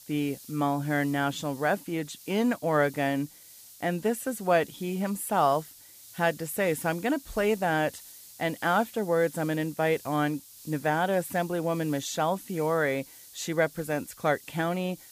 the Malheur National Refuge in Oregon and this is what he himself had to say so i'm going to play that and afterwards i'm going to invite on nevada assemblywoman michelle fiore she represents clark county